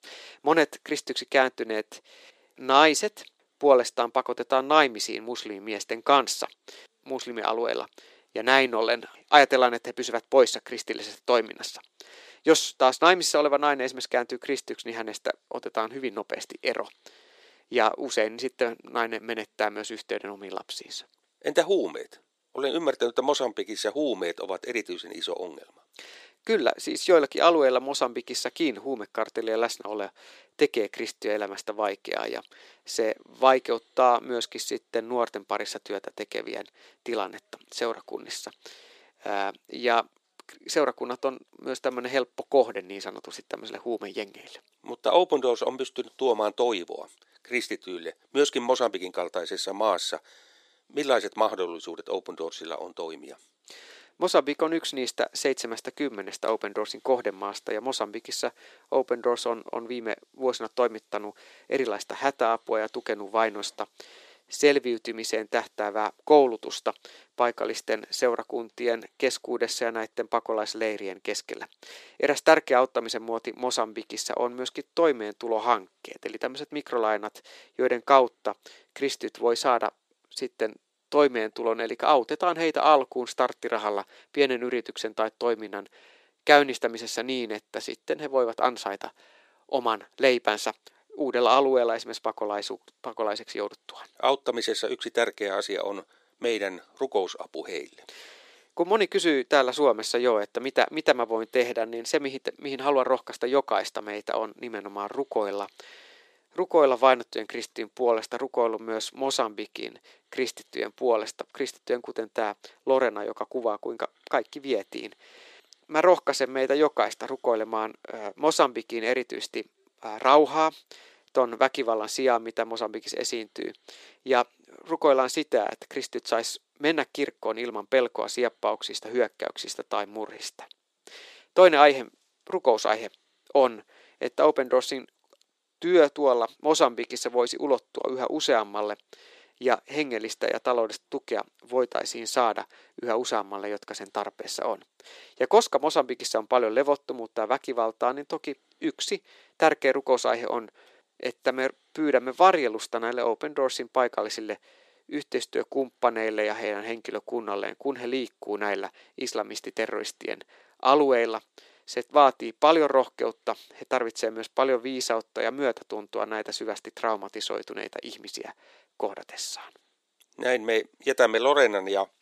Monet kristyksi kääntyneet naiset puolestaan pakotetaan naimisiin muslimimiesten kanssa muslimialueilla ja näin ollen ajatellaan, että he pysyvät poissa kristillisessä toiminnassa. Jos taas naimissa oleva nainen esimerkiksi kääntyy kristyksi, niin hänestä otetaan hyvin nopeasti ero. Ja usein sitten nainen menettää myös yhteyden omiin lapsiinsa. Entä huumeet? Olen ymmärtänyt, että Mosambikissa huumeet ovat erityisen iso ongelma. Kyllä, siis joillakin alueilla Mosambikissakin huumekartellien läsnä ole tekee kristiöelämästä elämästä vaikeaa. Ja se vaikeuttaa myöskin sitten nuorten parissa työtä tekevien tilannetta seurakunnissa. Ja seurakunnat on myös tämmöinen helppo kohde niin sanotusti tämmöiselle Mutta Open Doors on pystynyt tuomaan toivoa kristityille, myöskin Mosambikin kaltaisessa maassa. Millaiset mahdollisuudet Open Doorsilla on toimia? Mosambik on yksi niistä seitsemästä kymmenestä Open Doorsin kohdemaasta, ja Mosambikissa Open Doors on, on viime vuosina toimittanut erilaista hätäapua ja tukenut vainoista selviytymiseen tähtäävää koulutusta paikallisten seurakuntien keskuudessa ja näiden pakolaisleirien keskellä. Eräs tärkeä auttamisen muoti Mosambikissa on myöskin toimeentulohankkeet, eli tämmöiset mikrolainat, joiden kautta kristyt voi saada sitten toimeentulon, eli autetaan heitä alkuun starttirahalla pienen yrityksen tai toiminnan käynnistämisessä niin, että sitten he voivat ansaita oman leipänsä uudella alueella esimerkiksi pakolaiseksi jouduttuaan. Auttamisessa yksi tärkeä asia on meidän rukousapu heille. Kun moni kysyy täällä Suomessa jo, että mitä, mitä mä voin tehdä, niin se mihin, mihin haluan rohkaista jokaista meitä on nimenomaan rukoilla. Rukoilla vainottujen kristittyjen puolesta, rukoillu myös Mosambikin kristittyjen puolesta. Kristittyjen kuten tämä Lorena, joka kuvaa kuinka kaikki vietiin. Mä rohkaisen meitä jokaista rukoilemaan äh, mosambikin erityisesti äh, rauhaa ton väkivallan sijaan, mitä Mosambikissa esiintyy. Ja rukoillaan sitä, että kristit saisi mennä kirkkoon ilman pelkoa sieppauksista, hyökkäyksistä tai murhista. Toinen aihe, rukousaihe on, että Open Doorsin työ tuolla Mosambikissa voisi ulottua yhä useammalle ja hengellistä ja taloudellista tukea voitaisiin saada yhä useammalle, jotka sen tarpeessa on. Ja koska Mosambikissa on paljon levottomuutta ja väkivaltaa, niin toki yksi tärkeä rukousaihe on, että me pyydämme varjelusta näille Open Doorsin paikallisille yhteistyökumppaneille ja heidän henkilökunnalleen, kun he liikkuu näillä islamistiterroristien alueilla. Se vaatii paljon rohkeutta, he tarvitsevat myös paljon viisautta ja myötätuntoa näitä syvästi traumatisoituneita ihmisiä kohdatessaan. Näin me jätämme Lorenan ja